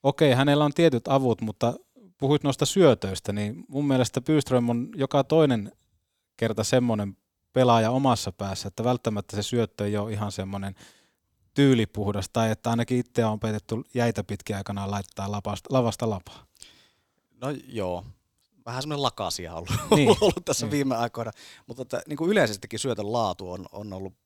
okei, okay, hänellä on tietyt avut, mutta puhuit noista syötöistä, niin mun mielestä Pyström on joka toinen kerta semmoinen pelaaja omassa päässä, että välttämättä se syöttö ei ole ihan semmoinen tyylipuhdas tai että ainakin itseä on peitetty jäitä pitkin aikana laittaa lapasta, lavasta lapaa. No joo, vähän semmoinen lakasia on ollut, niin, ollut tässä niin. viime aikoina, mutta että, niin kuin yleisestikin syötön laatu on, on ollut